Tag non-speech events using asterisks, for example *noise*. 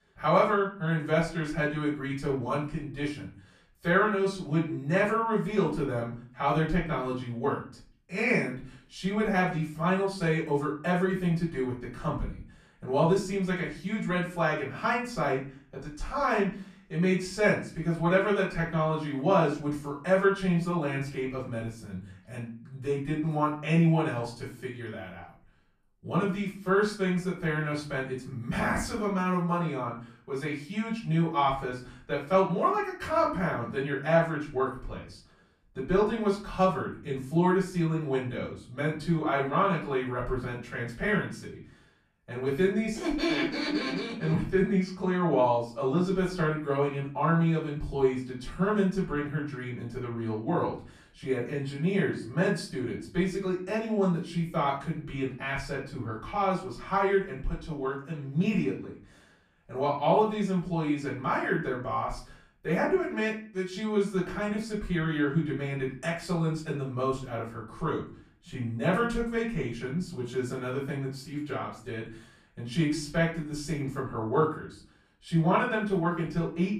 However, her investors had to agree to one condition Theranos would never reveal to them how their technology worked. And she would have the final say over everything to do with the company. And while this seems like a huge red flag in hindsight, at the time it made sense because whatever that technology was would forever change the landscape of medicine, and they didn't want anyone else to figure that out. One of the first things that Theranos spent its massive amount of money on was a huge new office that felt more like a compound than your average workplace. The building was covered in floor-to-ceiling windows, meant to ironically represent transparency. And within these *laughs* and within these clear walls, Elizabeth started growing an army of employees determined to bring her dream into the real world. She had engineers, med students, basically anyone that she thought could be an asset to her cause was hired and put to work immediately. And while all of these employees admired their boss, they had to admit that she was the kind of superior who demanded excellence and the most out of her crew. She never took vacations, which is another thing that Steve Jobs did, and she expected the same from her workers. She wanted them to work until 8